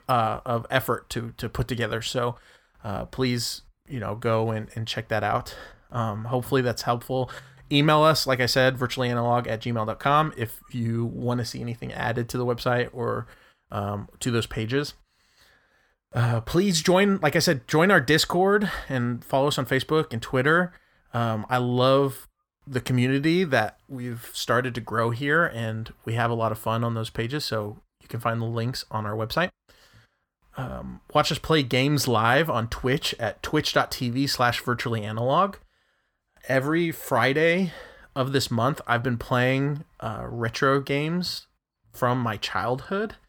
uh, of effort to to put together. So uh, please, you know, go and and check that out. Um, hopefully, that's helpful. Email us, like I said, virtuallyanalog at gmail.com if you want to see anything added to the website or um, to those pages. Uh, please join, like I said, join our Discord and follow us on Facebook and Twitter. Um, I love the community that we've started to grow here and we have a lot of fun on those pages, so you can find the links on our website. Um, watch us play games live on Twitch at twitch.tv slash virtuallyanalog. Every Friday of this month, I've been playing uh, retro games from my childhood.